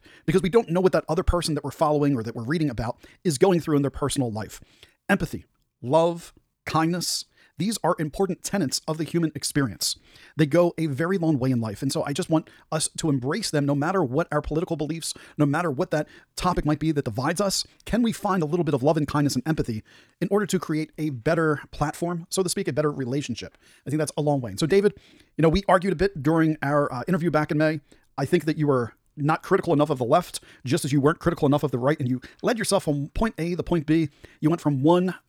because we don't know what that other person that we're following or that we're reading about is going through in their personal life. Empathy, love, kindness, these are important tenets of the human experience. They go a very long way in life. And so I just want us to embrace them no matter what our political beliefs, no matter what that topic might be that divides us, can we find a little bit of love and kindness and empathy in order to create a better platform, so to speak, a better relationship? I think that's a long way. And so, David, you know, we argued a bit during our uh, interview back in May. I think that you were not critical enough of the left. Just as you weren't critical enough of the right and you led yourself from point A to point B, you went from one,